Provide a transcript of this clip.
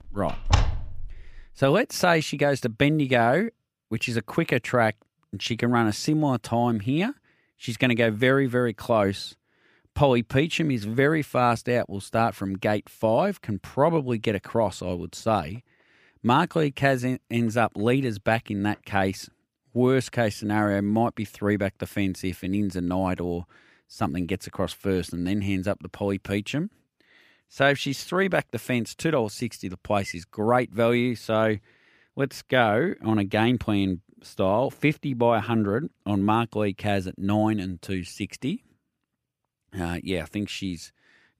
Right. So let's say she goes to Bendigo, which is a quicker track, and she can run a similar time here. She's going to go very, very close. Polly Peacham is very fast out. will start from gate five, can probably get across, I would say. Mark Lee Kaz ends up leaders back in that case. Worst case scenario might be three back defence if an ins knight or something gets across first and then hands up the Polly Peachum. So if she's three back defense, two dollars sixty, the place is great value. So let's go on a game plan style. Fifty by hundred on Mark Lee Kaz at nine and two sixty. Uh yeah, I think she's